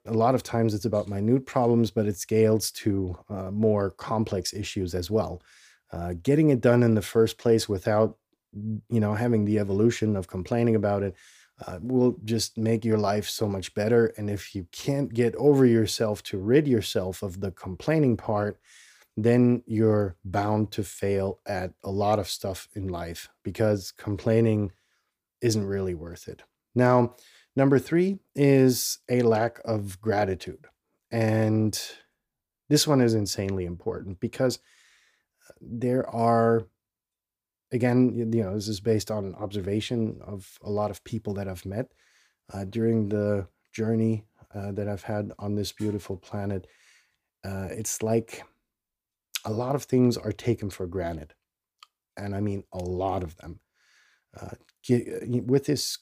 a lot of times. It's about minute problems, but it scales to uh, more complex issues as well. Uh, getting it done in the first place, without you know having the evolution of complaining about it, uh, will just make your life so much better. And if you can't get over yourself to rid yourself of the complaining part. Then you're bound to fail at a lot of stuff in life because complaining isn't really worth it. Now, number three is a lack of gratitude. And this one is insanely important because there are, again, you know, this is based on observation of a lot of people that I've met uh, during the journey uh, that I've had on this beautiful planet. Uh, It's like, a lot of things are taken for granted and i mean a lot of them uh, with this